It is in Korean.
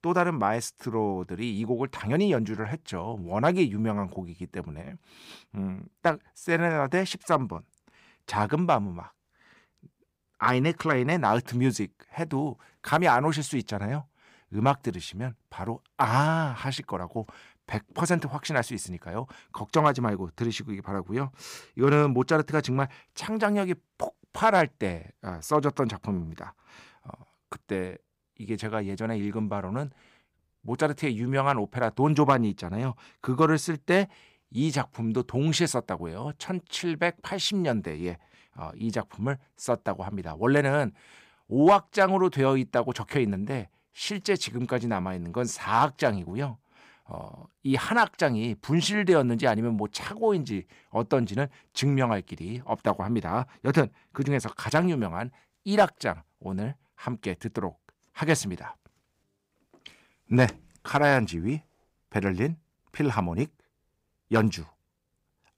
다른 마에스트로들이 이 곡을 당연히 연주를 했죠. 워낙에 유명한 곡이기 때문에. 음, 딱 세레나데 13번. 작은 밤 음악. 아이네 클라인의 나이트 뮤직 해도 감이 안 오실 수 있잖아요. 음악 들으시면 바로 아 하실 거라고 100% 확신할 수 있으니까요 걱정하지 말고 들으시기 바라고요 이거는 모차르트가 정말 창작력이 폭발할 때써졌던 작품입니다 어, 그때 이게 제가 예전에 읽은 바로는 모차르트의 유명한 오페라 돈조반이 있잖아요 그거를 쓸때이 작품도 동시에 썼다고 해요 1780년대에 이 작품을 썼다고 합니다 원래는 5악장으로 되어 있다고 적혀 있는데 실제 지금까지 남아있는 건 4악장이고요 어, 이한 악장이 분실되었는지 아니면 뭐 착오인지 어떤지는 증명할 길이 없다고 합니다 여튼 그 중에서 가장 유명한 1악장 오늘 함께 듣도록 하겠습니다 네, 카라얀 지휘, 베를린, 필하모닉, 연주,